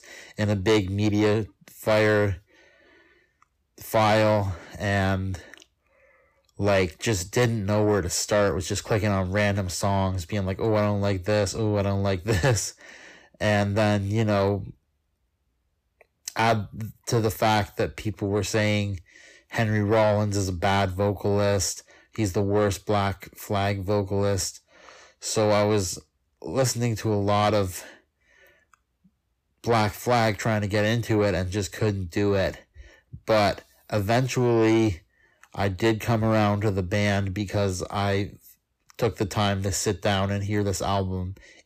in a big media fire file and like just didn't know where to start. Was just clicking on random songs, being like, Oh, I don't like this. Oh, I don't like this. And then, you know, add to the fact that people were saying Henry Rollins is a bad vocalist, he's the worst Black Flag vocalist. So, I was listening to a lot of Black Flag trying to get into it and just couldn't do it. But eventually, I did come around to the band because I took the time to sit down and hear this album